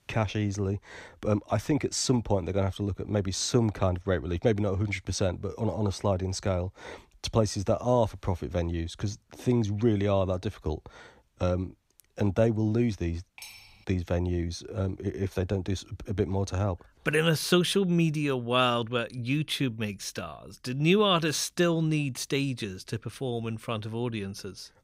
cash easily. But um, I think at some point they're going to have to look at maybe some kind of rate relief, maybe not 100%, but on, on a sliding scale, to places that are for profit venues because things really are that difficult. Um, and they will lose these. These venues, um, if they don't do a bit more to help. But in a social media world where YouTube makes stars, do new artists still need stages to perform in front of audiences?